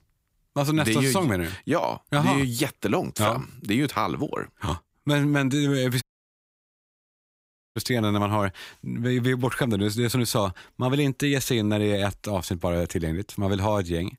alltså nästa det är ju, säsong menar nu? Ja, Jaha. det är ju jättelångt fram. Ja. Det är ju ett halvår. Ja. Men, men det, det, frustrerande när man har, vi, vi är bortskämda nu. Det är som du sa, man vill inte ge sig in när det är ett avsnitt bara tillgängligt. Man vill ha ett gäng.